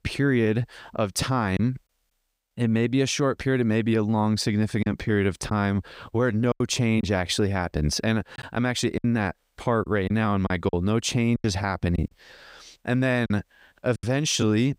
period of time. It may be a short period, it may be a long, significant period of time where no change actually happens. And I'm actually in that part right now in my goal. No change is happening. And then eventually,